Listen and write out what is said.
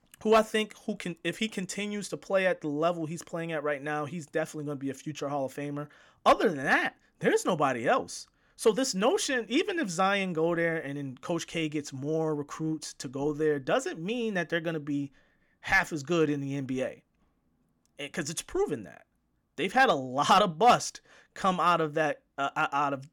who I think who can if he continues to play at the level he's playing at right now he's definitely going to be a future hall of famer other than that there's nobody else so this notion even if Zion go there and then coach K gets more recruits to go there doesn't mean that they're going to be half as good in the NBA it, cuz it's proven that they've had a lot of bust come out of that uh, out of